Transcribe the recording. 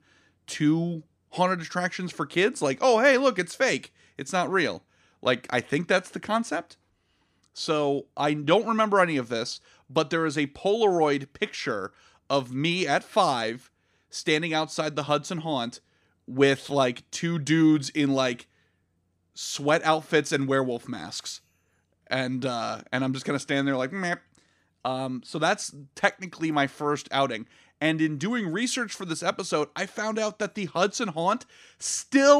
to haunted attractions for kids. Like, oh, hey, look, it's fake. It's not real. Like, I think that's the concept. So I don't remember any of this, but there is a Polaroid picture of me at five standing outside the Hudson Haunt with like two dudes in like, sweat outfits and werewolf masks and uh, and I'm just gonna stand there like, meh. Um, so that's technically my first outing. And in doing research for this episode, I found out that the Hudson haunt